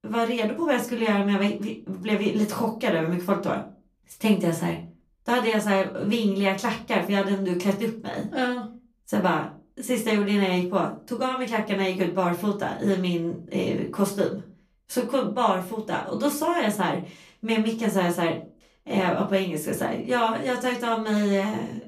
var redo på vad jag skulle göra men jag var, blev lite chockad över hur mycket folk det var. Så tänkte jag så här, då hade jag så här vingliga klackar för jag hade ändå klätt upp mig. Mm. Så jag bara, sista jag gjorde innan jag gick på, tog av mig klackarna och gick ut barfota i min eh, kostym. Så barfota, och då sa jag så här, med micken sa jag så här, eh, och på engelska, så här, ja, jag har tagit av mig eh,